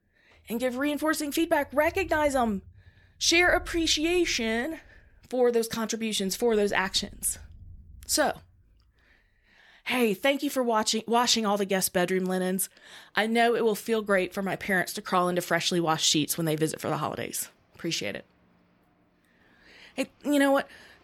and give reinforcing feedback. Recognize them. Share appreciation for those contributions, for those actions. So, hey, thank you for watching, washing all the guest bedroom linens. I know it will feel great for my parents to crawl into freshly washed sheets when they visit for the holidays. Appreciate it. You know what?